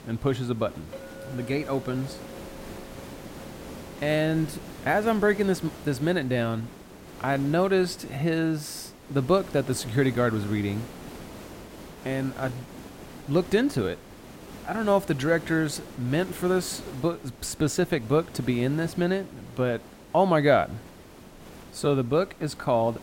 and pushes a button. And the gate opens. And as I'm breaking this, this minute down, I noticed his, the book that the security guard was reading and I looked into it. I don't know if the directors meant for this book, specific book to be in this minute, but oh my God. So the book is called